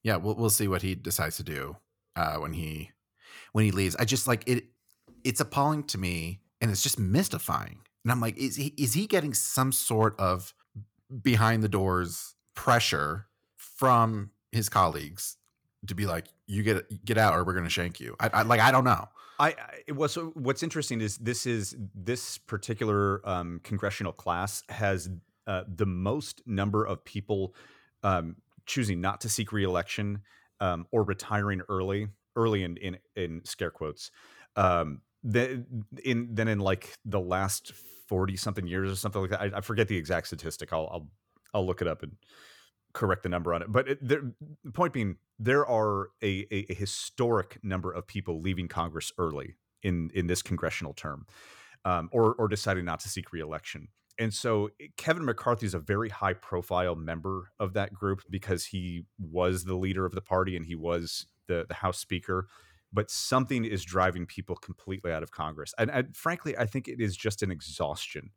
Yeah, we'll, we'll see what he decides to do uh, when he when he leaves. I just like it. It's appalling to me, and it's just mystifying. And I'm like, is he, is he getting some sort of behind the doors pressure from his colleagues? to be like, you get, get out or we're going to shank you. I, I like, I don't know. I, it was, well, so what's interesting is this is this particular, um, congressional class has, uh, the most number of people, um, choosing not to seek reelection, um, or retiring early, early in, in, in scare quotes. Um, then in, then in like the last 40 something years or something like that, I, I forget the exact statistic. I'll, I'll, I'll look it up and, Correct the number on it. But it, the point being, there are a, a, a historic number of people leaving Congress early in in this congressional term um, or, or deciding not to seek reelection. And so Kevin McCarthy is a very high profile member of that group because he was the leader of the party and he was the, the House Speaker. But something is driving people completely out of Congress, and, and frankly, I think it is just an exhaustion.